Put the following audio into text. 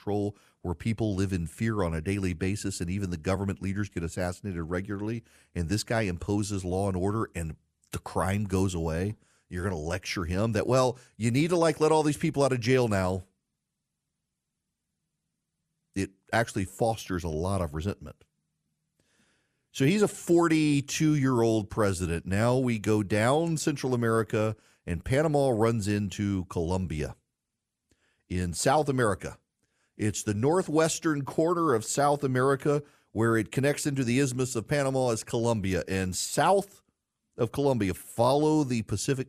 where people live in fear on a daily basis and even the government leaders get assassinated regularly and this guy imposes law and order and the crime goes away you're going to lecture him that well you need to like let all these people out of jail now it actually fosters a lot of resentment so he's a 42-year-old president now we go down central america and Panama runs into Colombia in South America. It's the northwestern corner of South America where it connects into the Isthmus of Panama as Colombia. And south of Colombia, follow the Pacific